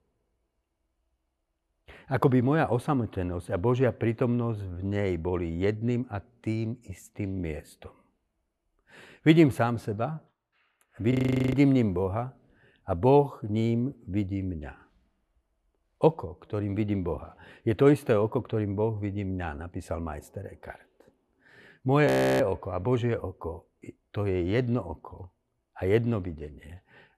Ako by moja osamotenosť a Božia prítomnosť v nej boli jedným a tým istým miestom. Vidím sám seba, vidím ním Boha a Boh ním vidí mňa. Oko, ktorým vidím Boha, je to isté oko, ktorým Boh vidí mňa, napísal majster Eckhart. Moje oko a Božie oko, to je jedno oko a jedno videnie